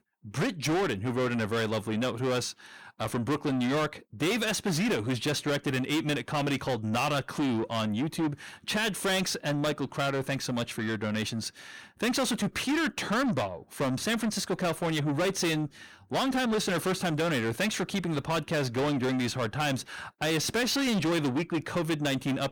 Britt Jordan, who wrote in a very lovely note to us. Uh, from brooklyn new york dave esposito who's just directed an eight-minute comedy called not a clue on youtube chad franks and michael crowder thanks so much for your donations thanks also to peter turnbow from san francisco california who writes in longtime listener first time donator, thanks for keeping the podcast going during these hard times i especially enjoy the weekly covid-19